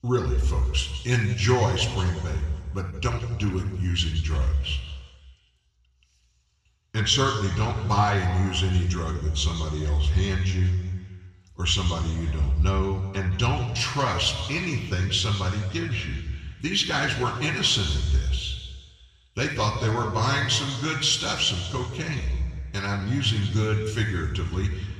really, folks. Enjoy spring bake, but don't do it using drugs. And certainly don't buy and use any drug that somebody else hands you or somebody you don't know and don't trust anything somebody gives you these guys were innocent at this they thought they were buying some good stuff some cocaine and i'm using good figuratively